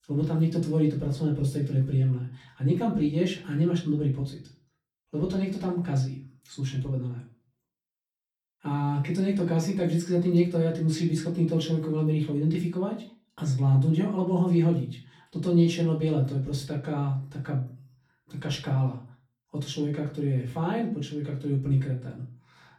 lebo tam niekto tvorí to pracovné prostredie, ktoré je príjemné. A niekam prídeš a nemáš ten dobrý pocit. Lebo to niekto tam kazí, slušne povedané. A keď to niekto kazí, tak vždy za tým niekto je a ty musíš byť schopný toho človeka veľmi rýchlo identifikovať a zvládnuť ho alebo ho vyhodiť. Toto nie je černo-biele, to je proste taká, taká, taká, škála. Od človeka, ktorý je fajn, po človeka, ktorý je úplný kreten.